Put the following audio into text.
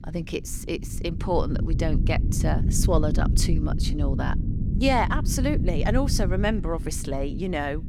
i think it's it's important that we don't get uh, swallowed up too much in all that yeah, absolutely. And also remember, obviously, you know,